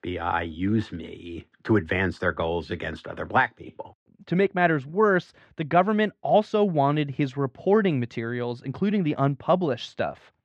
use me to advance their goals against other black people. To make matters worse, the government also wanted his reporting materials, including the unpublished stuff.